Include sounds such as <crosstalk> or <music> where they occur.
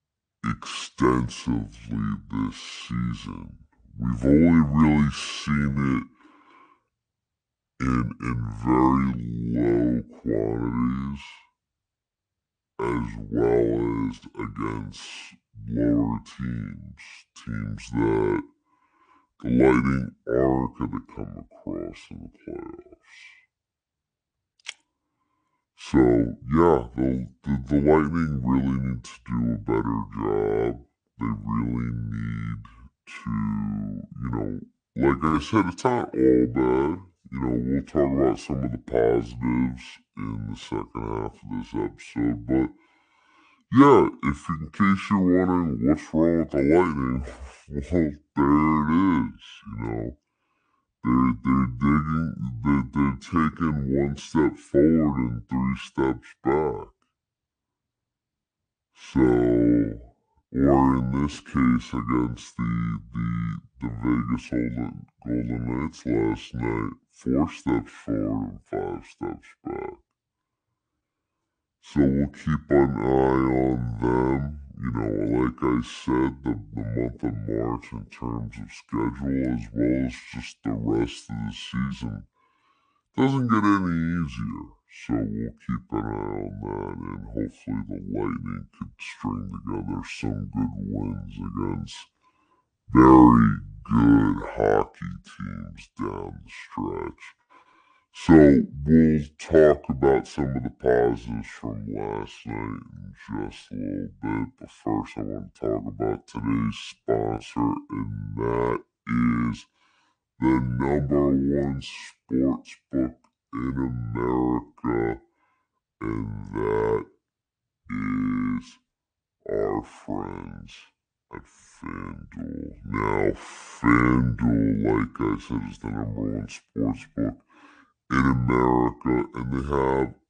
extensively this season we've only really seen it in in very low quantities as well as against lower teams teams that the lighting aren't going to come across in the playoffs so, yeah, the, the the Lightning really need to do a better job. They really need to, you know, like I said it's not all bad. You know, we'll talk about some of the positives in the second half of this episode, but yeah, if in case you're wondering what's wrong with the Lightning, <laughs> well there it is, you know. They are they're digging, they they're taking one step forward and three steps back. So, or in this case against the the the Vegas Golden Knights last night, four steps forward and five steps back. So, we'll keep an eye on them. You know, like I said, the, the month of March in terms of schedule, as well as just the rest of the season, it doesn't get any easier. So, we'll keep an eye on that. And hopefully, the Lightning could string together some good wins against very good hockey teams down the stretch. So, we'll talk about some of the positives from last night in just a little bit. But first, I want to talk about today's sponsor, and that is the number one sports book in America, and that is our friends. At FanDuel. Now, FanDuel, like I said, is the number one sports book in America, and they have